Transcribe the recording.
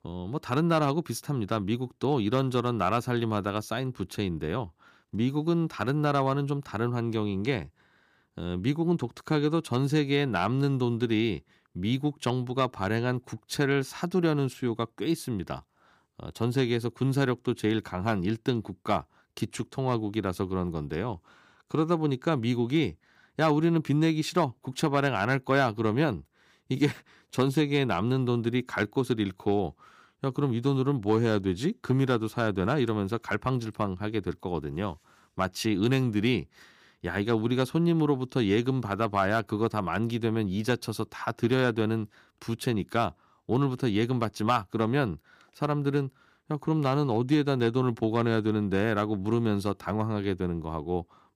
어, 뭐 다른 나라하고 비슷합니다. 미국도 이런저런 나라 살림하다가 쌓인 부채인데요. 미국은 다른 나라와는 좀 다른 환경인 게 어, 미국은 독특하게도 전 세계에 남는 돈들이 미국 정부가 발행한 국채를 사두려는 수요가 꽤 있습니다. 어, 전 세계에서 군사력도 제일 강한 1등 국가 기축통화국이라서 그런 건데요. 그러다 보니까 미국이 야 우리는 빚내기 싫어 국채 발행 안할 거야 그러면 이게 전 세계에 남는 돈들이 갈 곳을 잃고 야 그럼 이 돈으로 뭐 해야 되지? 금이라도 사야 되나 이러면서 갈팡질팡하게 될 거거든요. 마치 은행들이 야 이거 우리가 손님으로부터 예금 받아 봐야 그거 다 만기되면 이자 쳐서 다 드려야 되는 부채니까 오늘부터 예금 받지 마. 그러면 사람들은 야 그럼 나는 어디에다 내 돈을 보관해야 되는데라고 물으면서 당황하게 되는 거 하고